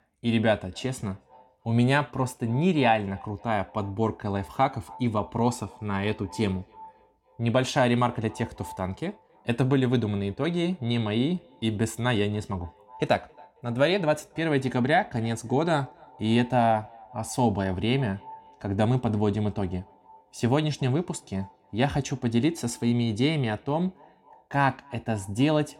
И, ребята, честно, у меня просто нереально крутая подборка лайфхаков и вопросов на эту тему. Небольшая ремарка для тех, кто в танке. Это были выдуманные итоги, не мои, и без сна я не смогу. Итак, на дворе 21 декабря, конец года, и это особое время, когда мы подводим итоги. В сегодняшнем выпуске я хочу поделиться своими идеями о том, как это